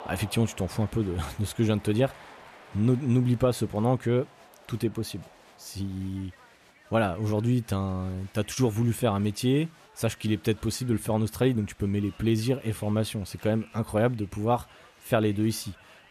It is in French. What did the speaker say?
bah, effectivement tu t'en fous un peu de, de ce que je viens de te dire N- n'oublie pas cependant que tout est possible si voilà aujourd'hui t'as, un... t'as toujours voulu faire un métier sache qu'il est peut-être possible de le faire en Australie donc tu peux mêler plaisir et formation c'est quand même incroyable de pouvoir faire les deux ici